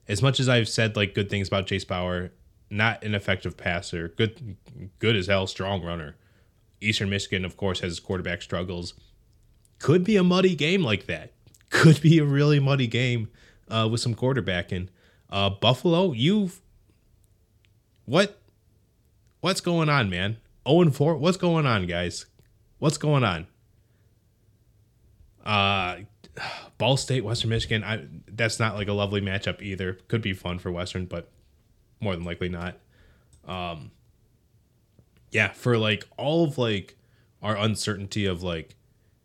as much as I've said, like, good things about Chase Bauer, not an effective passer, good good as hell strong runner. Eastern Michigan, of course, has quarterback struggles. Could be a muddy game like that. Could be a really muddy game uh, with some quarterbacking. Uh, Buffalo, you've... What? What's going on, man? 0-4, what's going on, guys? What's going on? Uh... Ball State, Western Michigan. I, that's not like a lovely matchup either. Could be fun for Western, but more than likely not. Um, yeah, for like all of like our uncertainty of like